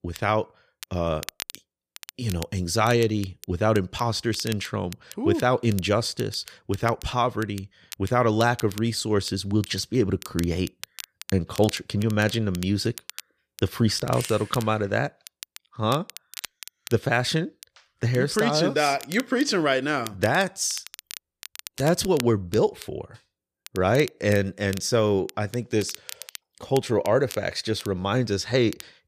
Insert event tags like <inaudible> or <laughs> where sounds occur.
without uh, you know anxiety, without imposter syndrome, Ooh. without injustice, without poverty, without a lack of resources, we'll just be able to create and culture. Can you imagine the music, the freestyles <laughs> that'll come out of that, huh? The fashion, the hair. You're preaching right now. That's that's what we're built for, right? And and so I think this cultural artifacts just reminds us hey